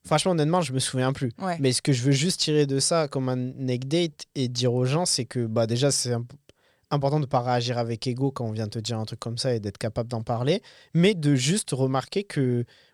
Franchement honnêtement je me souviens plus. Ouais. Mais ce que je veux juste tirer de ça comme un update et dire aux gens c'est que bah déjà c'est un Important de ne pas réagir avec égo quand on vient te dire un truc comme ça et d'être capable d'en parler, mais de juste remarquer que